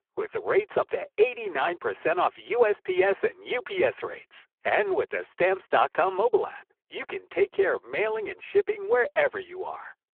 with rates up to 89% off USPS and UPS rates. And with the Stamps.com mobile app, you can take care of mailing and shipping wherever you are.